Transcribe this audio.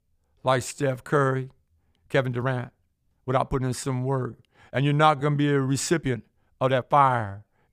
like Steph Curry. Kevin Durant Without putting in some work. And you're not going to be a recipient of that fire